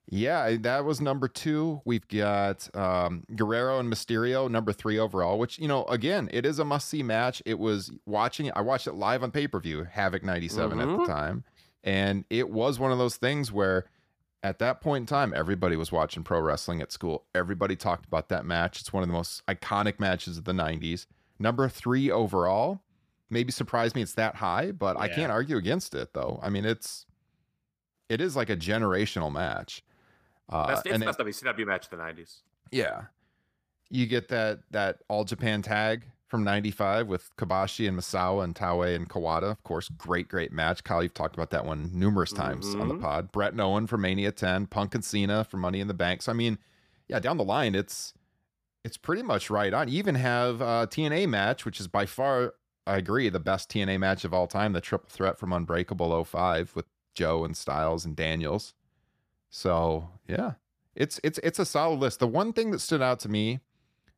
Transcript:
yeah, that was number two. We've got um, Guerrero and Mysterio, number three overall, which, you know, again, it is a must see match. It was watching, I watched it live on pay per view, Havoc 97 mm-hmm. at the time. And it was one of those things where at that point in time, everybody was watching pro wrestling at school. Everybody talked about that match. It's one of the most iconic matches of the 90s. Number three overall. Maybe surprise me it's that high, but yeah. I can't argue against it though. I mean it's it is like a generational match. Uh best, it's and the then, best WCW match of the nineties. Yeah. You get that that all Japan tag from ninety-five with Kabashi and Masao and Taue and Kawada, of course. Great, great match. Kyle, you've talked about that one numerous times mm-hmm. on the pod. Brett Noen for Mania Ten. Punk and Cena for Money in the Bank. So, I mean, yeah, down the line it's it's pretty much right on. You even have uh TNA match, which is by far I agree the best TNA match of all time the triple threat from Unbreakable 05 with Joe and Styles and Daniels. So, yeah. It's it's it's a solid list. The one thing that stood out to me